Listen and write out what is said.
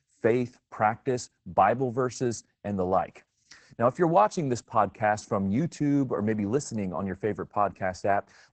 faith, practice, Bible verses and the like. Now, if you're watching this podcast from YouTube or maybe listening on your favorite podcast app,